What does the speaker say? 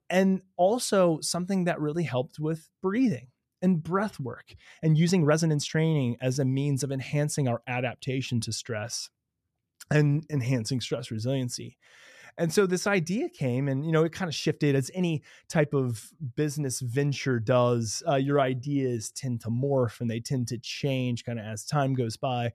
and also something that really helped with breathing and breath work and using resonance training as a means of enhancing our adaptation to stress and enhancing stress resiliency, and so this idea came, and you know it kind of shifted as any type of business venture does. Uh, your ideas tend to morph, and they tend to change kind of as time goes by.